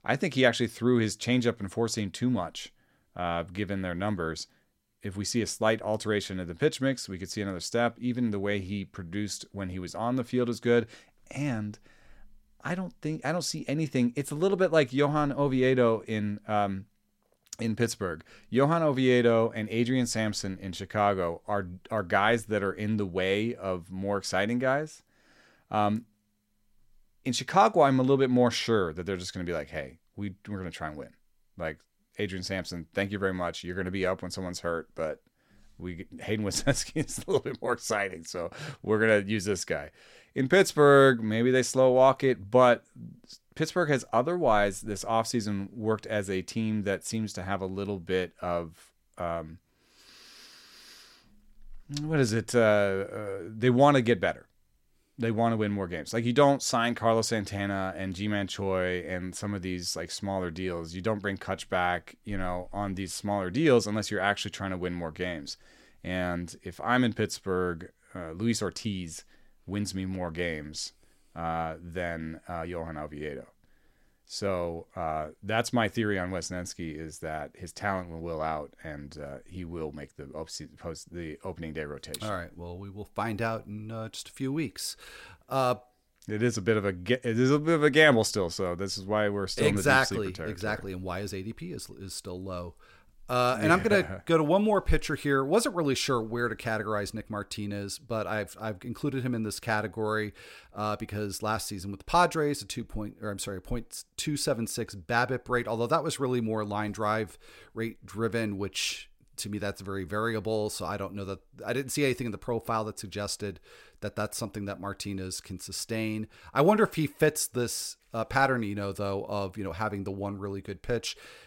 I think he actually threw his changeup and forcing too much, uh, given their numbers if we see a slight alteration in the pitch mix, we could see another step. Even the way he produced when he was on the field is good. And I don't think, I don't see anything. It's a little bit like Johan Oviedo in, um, in Pittsburgh, Johan Oviedo and Adrian Sampson in Chicago are, are guys that are in the way of more exciting guys. Um, in Chicago, I'm a little bit more sure that they're just going to be like, Hey, we we're going to try and win. Like, Adrian Sampson, thank you very much. You're going to be up when someone's hurt, but we Hayden Wisenski is a little bit more exciting. So we're going to use this guy. In Pittsburgh, maybe they slow walk it, but Pittsburgh has otherwise this offseason worked as a team that seems to have a little bit of um, what is it? Uh, uh, they want to get better. They want to win more games like you don't sign Carlos Santana and G-Man Choi and some of these like smaller deals. You don't bring catchback, you know, on these smaller deals unless you're actually trying to win more games. And if I'm in Pittsburgh, uh, Luis Ortiz wins me more games uh, than uh, Johan Alviedo. So uh, that's my theory on Nensky Is that his talent will will out, and uh, he will make the post the opening day rotation. All right. Well, we will find out in uh, just a few weeks. Uh, it is a bit of a ga- it is a bit of a gamble still. So this is why we're still in the exactly exactly, and why his ADP is is still low. Uh, and yeah. I'm gonna go to one more pitcher here. wasn't really sure where to categorize Nick Martinez, but I've I've included him in this category uh, because last season with the Padres, a two point or I'm sorry, a point two seven six BABIP rate, although that was really more line drive rate driven, which. To me, that's very variable. So I don't know that I didn't see anything in the profile that suggested that that's something that Martinez can sustain. I wonder if he fits this uh, pattern, you know, though, of you know having the one really good pitch.